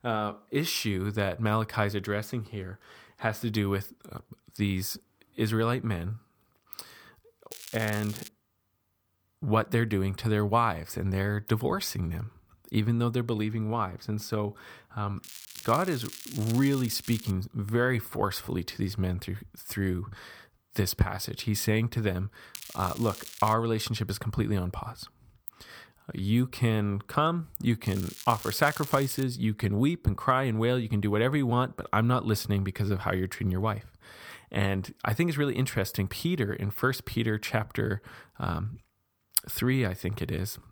uh, issue that Malachi is addressing here has to do with uh, these Israelite men and what they're doing to their wives, and they're divorcing them, even though they're believing wives. And so, um, God is really speaking very forcefully to these men through through this passage. He's saying to them, uh, "Look, our relationship is completely on pause." You can come, you can offer sacrifices, you can weep and cry and wail, you can do whatever you want, but I'm not listening because of how you're treating your wife. And I think it's really interesting, Peter, in First Peter chapter um, 3, I think it is,